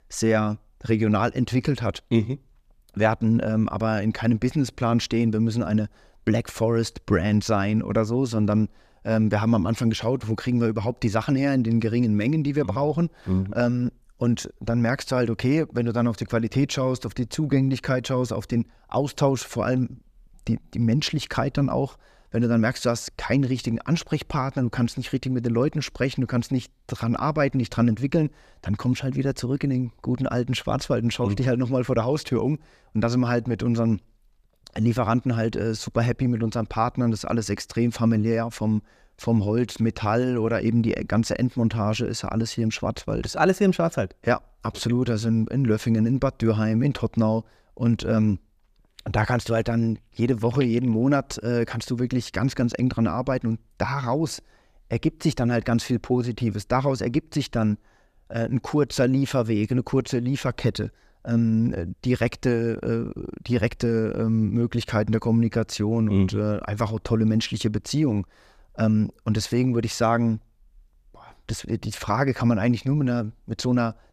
sehr regional entwickelt hat. Mhm. Wir hatten ähm, aber in keinem Businessplan stehen, wir müssen eine Black Forest-Brand sein oder so, sondern ähm, wir haben am Anfang geschaut, wo kriegen wir überhaupt die Sachen her in den geringen Mengen, die wir brauchen. Mhm. Ähm, und dann merkst du halt, okay, wenn du dann auf die Qualität schaust, auf die Zugänglichkeit schaust, auf den Austausch vor allem, die, die Menschlichkeit dann auch, wenn du dann merkst, du hast keinen richtigen Ansprechpartner, du kannst nicht richtig mit den Leuten sprechen, du kannst nicht dran arbeiten, nicht dran entwickeln, dann kommst du halt wieder zurück in den guten alten Schwarzwald und schaust mhm. dich halt nochmal vor der Haustür um. Und da sind wir halt mit unseren Lieferanten halt äh, super happy mit unseren Partnern. Das ist alles extrem familiär vom, vom Holz, Metall oder eben die ganze Endmontage ist alles hier im Schwarzwald. Das ist alles hier im Schwarzwald? Ja, absolut. Also in, in Löffingen, in Bad Dürheim, in Tottenau und. Ähm, und da kannst du halt dann jede Woche, jeden Monat äh, kannst du wirklich ganz, ganz eng dran arbeiten und daraus ergibt sich dann halt ganz viel Positives, daraus ergibt sich dann äh, ein kurzer Lieferweg, eine kurze Lieferkette, ähm, direkte, äh, direkte ähm, Möglichkeiten der Kommunikation mhm. und äh, einfach auch tolle menschliche Beziehungen. Ähm, und deswegen würde ich sagen, boah, das, die Frage kann man eigentlich nur mit, einer, mit so einer